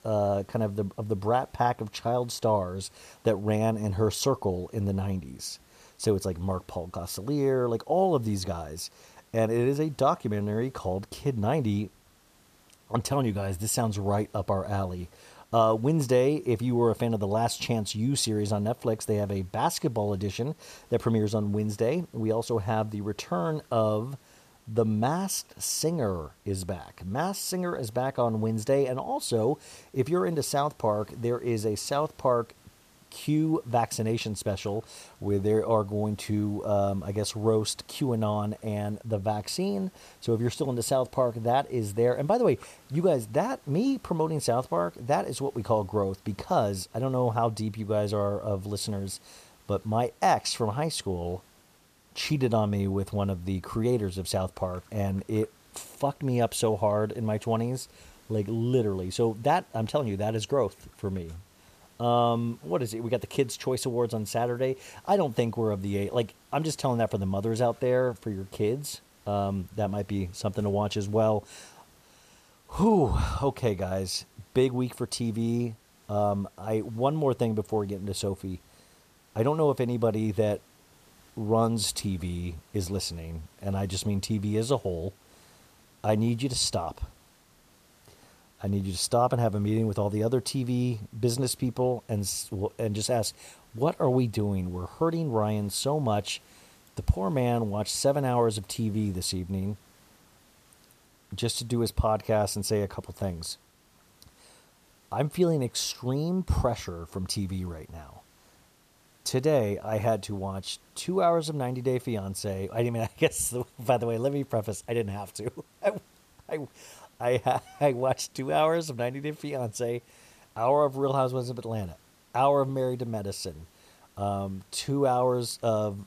uh, kind of the of the brat pack of child stars that ran in her circle in the 90s. So it's like Mark Paul Gosselier, like all of these guys. And it is a documentary called Kid 90. I'm telling you guys, this sounds right up our alley. Uh, Wednesday, if you were a fan of the Last Chance U series on Netflix, they have a basketball edition that premieres on Wednesday. We also have the return of... The Masked Singer is back. Masked Singer is back on Wednesday. And also, if you're into South Park, there is a South Park Q vaccination special where they are going to, um, I guess, roast QAnon and the vaccine. So if you're still into South Park, that is there. And by the way, you guys, that me promoting South Park, that is what we call growth because I don't know how deep you guys are of listeners, but my ex from high school. Cheated on me with one of the creators of South Park, and it fucked me up so hard in my twenties, like literally. So that I'm telling you, that is growth for me. um What is it? We got the Kids' Choice Awards on Saturday. I don't think we're of the eight. Like I'm just telling that for the mothers out there, for your kids, um, that might be something to watch as well. Who? Okay, guys, big week for TV. Um, I one more thing before we get into Sophie. I don't know if anybody that runs TV is listening and I just mean TV as a whole I need you to stop. I need you to stop and have a meeting with all the other TV business people and and just ask what are we doing? we're hurting Ryan so much the poor man watched seven hours of TV this evening just to do his podcast and say a couple things. I'm feeling extreme pressure from TV right now. Today I had to watch 2 hours of 90 Day Fiancé. I didn't mean I guess by the way let me preface I didn't have to. I I I, I watched 2 hours of 90 Day Fiancé, hour of Real Housewives of Atlanta, hour of Married to Medicine, um, 2 hours of